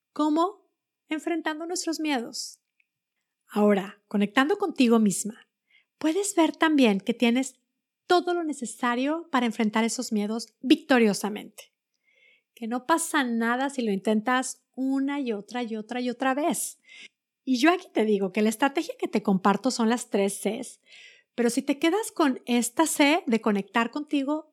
¿Cómo? Enfrentando nuestros miedos. Ahora, conectando contigo misma, puedes ver también que tienes... Todo lo necesario para enfrentar esos miedos victoriosamente. Que no pasa nada si lo intentas una y otra y otra y otra vez. Y yo aquí te digo que la estrategia que te comparto son las tres Cs, pero si te quedas con esta C de conectar contigo,